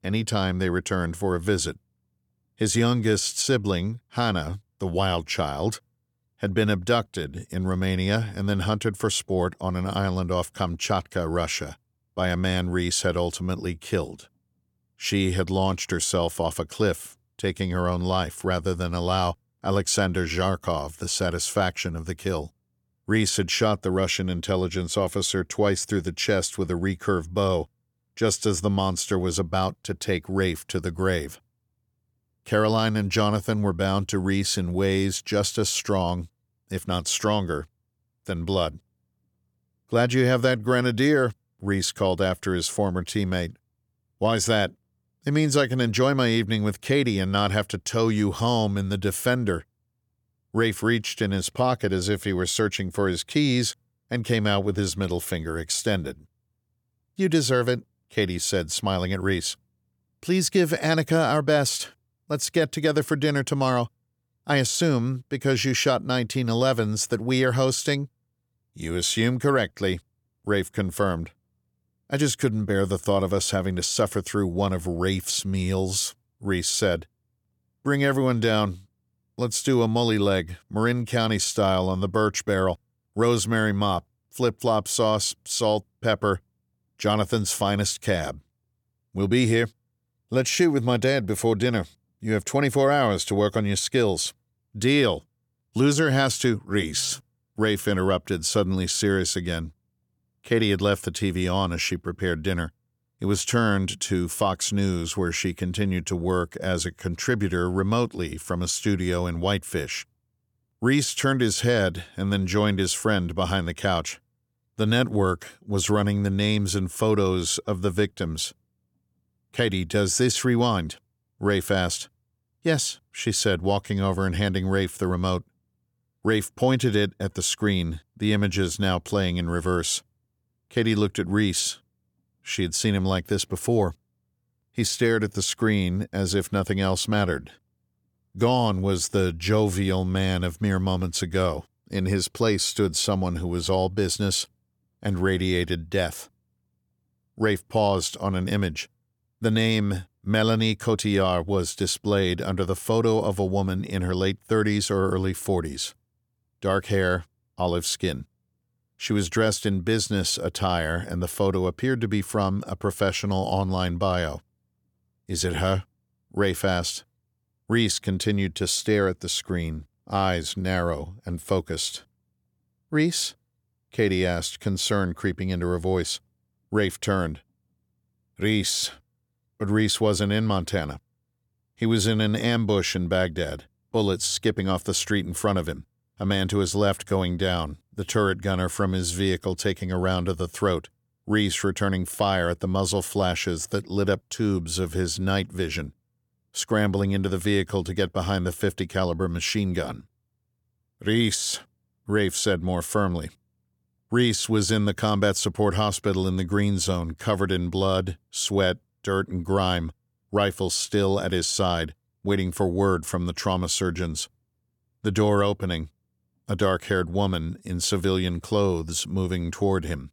any time they returned for a visit. His youngest sibling, Hannah, the wild child, had been abducted in Romania and then hunted for sport on an island off Kamchatka, Russia, by a man Reese had ultimately killed. She had launched herself off a cliff, taking her own life rather than allow. Alexander Zharkov, the satisfaction of the kill. Reese had shot the Russian intelligence officer twice through the chest with a recurve bow, just as the monster was about to take Rafe to the grave. Caroline and Jonathan were bound to Reese in ways just as strong, if not stronger, than blood. Glad you have that grenadier, Reese called after his former teammate. Why's that? It means I can enjoy my evening with Katie and not have to tow you home in the Defender. Rafe reached in his pocket as if he were searching for his keys and came out with his middle finger extended. You deserve it, Katie said, smiling at Reese. Please give Annika our best. Let's get together for dinner tomorrow. I assume, because you shot 1911s, that we are hosting. You assume correctly, Rafe confirmed. I just couldn't bear the thought of us having to suffer through one of Rafe's meals, Reese said. Bring everyone down. Let's do a mully leg, Marin County style, on the birch barrel. Rosemary mop, flip flop sauce, salt, pepper. Jonathan's finest cab. We'll be here. Let's shoot with my dad before dinner. You have 24 hours to work on your skills. Deal. Loser has to Reese, Rafe interrupted, suddenly serious again. Katie had left the TV on as she prepared dinner. It was turned to Fox News, where she continued to work as a contributor remotely from a studio in Whitefish. Reese turned his head and then joined his friend behind the couch. The network was running the names and photos of the victims. Katie, does this rewind? Rafe asked. Yes, she said, walking over and handing Rafe the remote. Rafe pointed it at the screen, the images now playing in reverse. Katie looked at Reese. She had seen him like this before. He stared at the screen as if nothing else mattered. Gone was the jovial man of mere moments ago. In his place stood someone who was all business and radiated death. Rafe paused on an image. The name Melanie Cotillard was displayed under the photo of a woman in her late 30s or early 40s dark hair, olive skin. She was dressed in business attire, and the photo appeared to be from a professional online bio. Is it her? Rafe asked. Reese continued to stare at the screen, eyes narrow and focused. Reese? Katie asked, concern creeping into her voice. Rafe turned. Reese. But Reese wasn't in Montana. He was in an ambush in Baghdad, bullets skipping off the street in front of him. A man to his left going down, the turret gunner from his vehicle taking a round of the throat, Reese returning fire at the muzzle flashes that lit up tubes of his night vision, scrambling into the vehicle to get behind the fifty caliber machine gun. Reese, Rafe said more firmly. Reese was in the combat support hospital in the green zone, covered in blood, sweat, dirt, and grime, rifle still at his side, waiting for word from the trauma surgeons. The door opening. A dark haired woman in civilian clothes moving toward him.